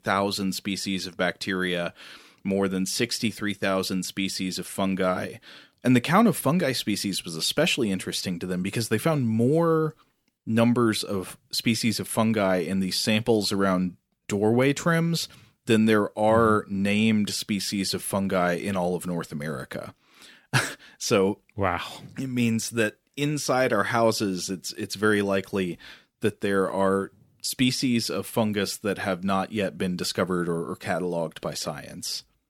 species of bacteria, more than 63,000 species of fungi. And the count of fungi species was especially interesting to them because they found more Numbers of species of fungi in these samples around doorway trims then there are named species of fungi in all of North America. so, wow, it means that inside our houses, it's, it's very likely that there are species of fungus that have not yet been discovered or, or cataloged by science.